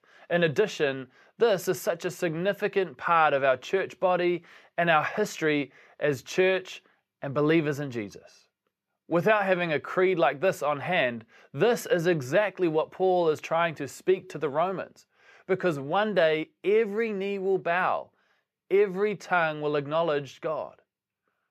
In addition, this is such a significant part of our church body and our history as church and believers in Jesus. Without having a creed like this on hand, this is exactly what Paul is trying to speak to the Romans, because one day every knee will bow, every tongue will acknowledge God.